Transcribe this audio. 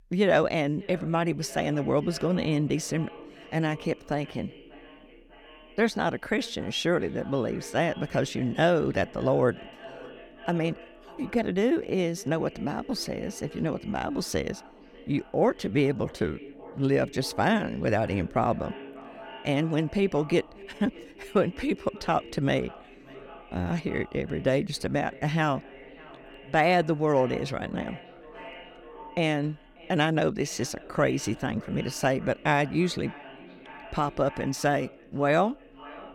you know, and everybody was saying the world was going to end December. And I kept thinking, there's not a Christian surely that believes that because you know that the Lord. I mean, you got to do is know what the Bible says. If you know what the Bible says, you ought to be able to live just fine without any problem. And when people get, when people talk to me, uh, I hear it every day just about how bad the world is right now. And, and I know this is a crazy thing for me to say, but I usually pop up and say, well,